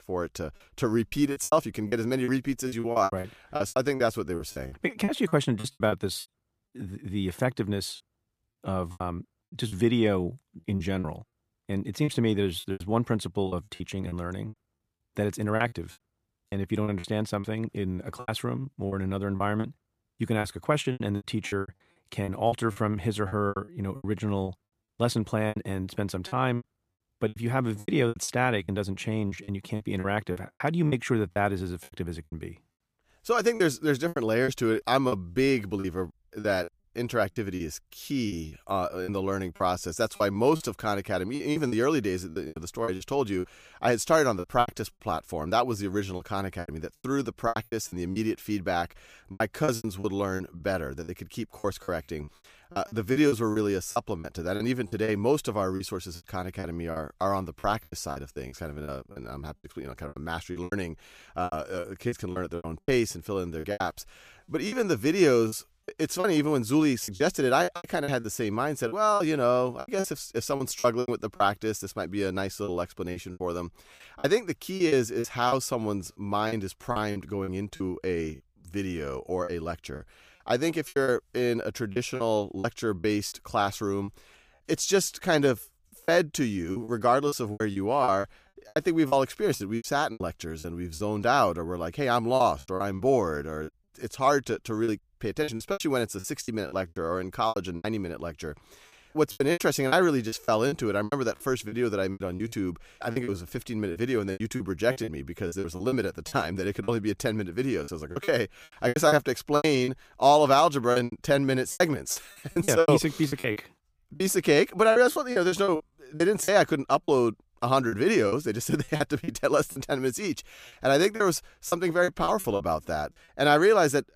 for it to to repeat itself. You can get as many repeats as you want. Right. Uh, so I think that's what they were saying. Can I ask you a question just about this, the, the effectiveness of um, just video in general? And it seems to me there's there's one principle of teaching and learning that it's interactive, and if you don't understand something in a classroom or in another environment you can ask a question and the teacher can alter from his or her you know original lesson plan and spend some time but if you have a video that's static and doesn't change and you can't be interactive how do you make sure that that is as effective as it can be so i think there's there's different layers to it i'm a big believer that Interactivity is key uh, in the learning process. That's why most of Khan Academy, even the early days, you know, the story I just told you, I had started on the practice platform. That was the original Khan Academy. That through the practice and the immediate feedback, my cousins would learn better. That they could keep course correcting. Uh, the videos were really a supplement to that. And even today, most of our resources at Khan Academy are, are on the practice side of things. Kind of in a, and I'm happy to you know kind of a mastery learning. Uh, kids can learn at their own pace and fill in their gaps. But even the videos. It's funny, even when Zuli suggested it, I, I kinda had the same mindset. Well, you know, I guess if if someone's struggling with the practice, this might be a nice little explanation for them. I think the key is is how someone's mind is primed going into a video or a lecture. I think if you're in a traditional lecture based classroom, it's just kind of fed to you, regardless of where you are. I think we've all experienced it. We've sat in lectures and we've zoned out or we're like, Hey, I'm lost or I'm bored or it's hard to, to really pay attention, especially when it's a 60 minute lecture or in college, a 90 minute lecture. What's been interesting, and I really just fell into it. I remember that first video that I made on YouTube, I think it was a 15 minute video, and then YouTube rejected me because there was a limit at the time that it could only be a 10 minute video. So I was like, okay, I guess I have to explain all of algebra in 10 minute segments. And yeah, so, piece of, piece of cake. Piece of cake. But I realized, well, you know, there's no, they didn't say I couldn't upload. 100 videos, they just said they had to be less than 10 minutes each. And I think there was something very powerful about that. And I realized that